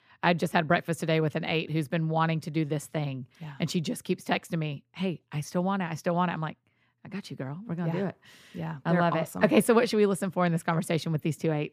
I just had breakfast today with an eight who's been wanting to do this thing. Yeah. And she just keeps texting me, Hey, I still want it. I still want it. I'm like, I got you, girl. We're going to yeah. do it. Yeah. They're I love awesome. it. Okay. So, what should we listen for in this conversation with these two